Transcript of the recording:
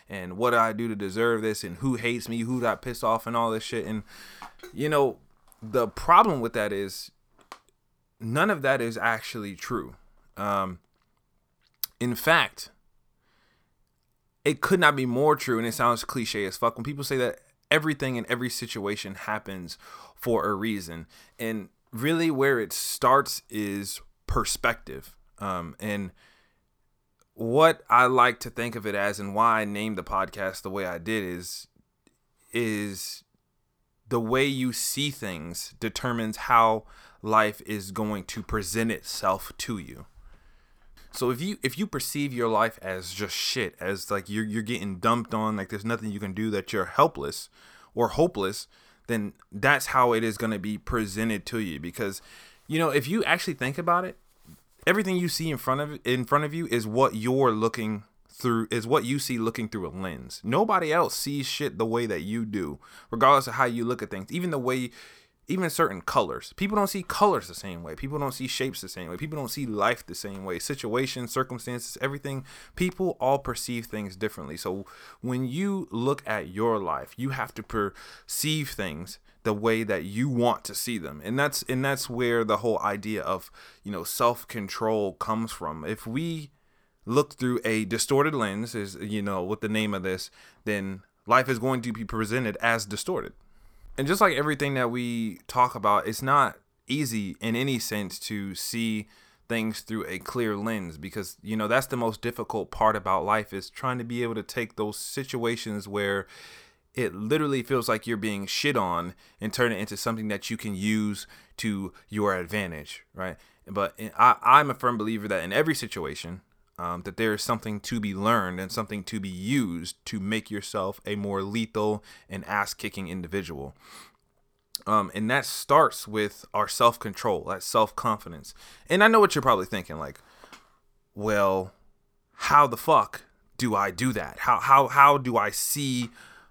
And what do I do to deserve this? And who hates me? Who got pissed off? And all this shit. And you know, the problem with that is. None of that is actually true. Um in fact, it could not be more true and it sounds cliché as fuck when people say that everything in every situation happens for a reason and really where it starts is perspective. Um and what I like to think of it as and why I named the podcast the way I did is is the way you see things determines how life is going to present itself to you. So if you if you perceive your life as just shit, as like you're, you're getting dumped on, like there's nothing you can do that you're helpless or hopeless, then that's how it is going to be presented to you because you know, if you actually think about it, everything you see in front of in front of you is what you're looking through, is what you see looking through a lens. Nobody else sees shit the way that you do, regardless of how you look at things. Even the way even certain colors. People don't see colors the same way. People don't see shapes the same way. People don't see life the same way. Situations, circumstances, everything, people all perceive things differently. So when you look at your life, you have to perceive things the way that you want to see them. And that's and that's where the whole idea of, you know, self-control comes from. If we look through a distorted lens, is, you know, with the name of this, then life is going to be presented as distorted. And just like everything that we talk about, it's not easy in any sense to see things through a clear lens because, you know, that's the most difficult part about life is trying to be able to take those situations where it literally feels like you're being shit on and turn it into something that you can use to your advantage, right? But I, I'm a firm believer that in every situation, um, that there is something to be learned and something to be used to make yourself a more lethal and ass-kicking individual um, and that starts with our self-control that self-confidence and i know what you're probably thinking like well how the fuck do i do that how, how, how do i see